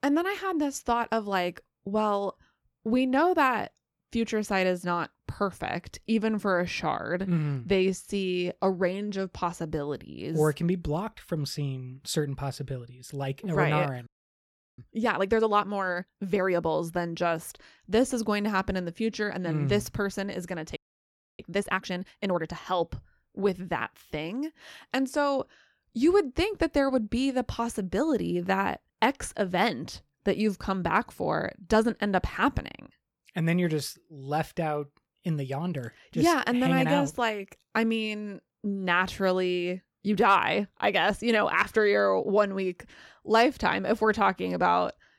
And then I had this thought of like, well, we know that future sight is not perfect even for a shard mm-hmm. they see a range of possibilities or it can be blocked from seeing certain possibilities like right. yeah like there's a lot more variables than just this is going to happen in the future and then mm-hmm. this person is going to take this action in order to help with that thing and so you would think that there would be the possibility that x event that you've come back for doesn't end up happening. And then you're just left out in the yonder. Just yeah. And then I out. guess, like, I mean, naturally you die, I guess, you know, after your one week lifetime. If we're talking about